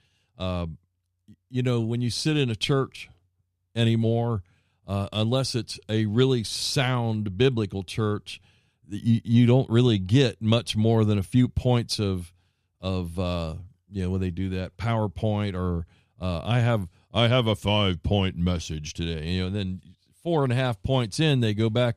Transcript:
uh, you know, when you sit in a church anymore, uh, unless it's a really sound biblical church, you, you don't really get much more than a few points of. of uh, you know when they do that powerpoint or uh i have i have a five point message today you know and then four and a half points in they go